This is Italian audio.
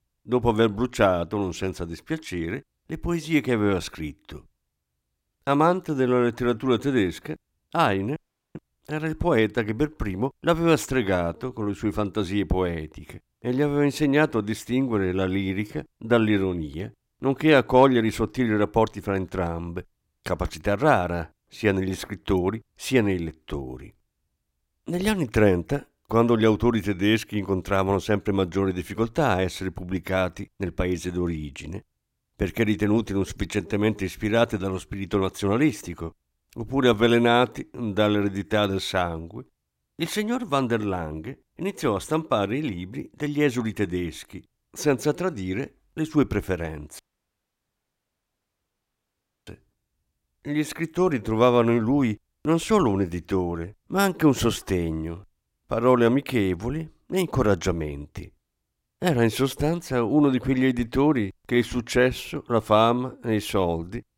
dopo aver bruciato, non senza dispiacere. Le poesie che aveva scritto. Amante della letteratura tedesca, Heine era il poeta che per primo l'aveva stregato con le sue fantasie poetiche e gli aveva insegnato a distinguere la lirica dall'ironia, nonché a cogliere i sottili rapporti fra entrambe, capacità rara sia negli scrittori sia nei lettori. Negli anni trenta, quando gli autori tedeschi incontravano sempre maggiori difficoltà a essere pubblicati nel paese d'origine, perché ritenuti non sufficientemente ispirati dallo spirito nazionalistico, oppure avvelenati dall'eredità del sangue, il signor van der Lange iniziò a stampare i libri degli esuli tedeschi, senza tradire le sue preferenze. Gli scrittori trovavano in lui non solo un editore, ma anche un sostegno, parole amichevoli e incoraggiamenti. Era in sostanza uno di quegli editori che il successo, la fama e i soldi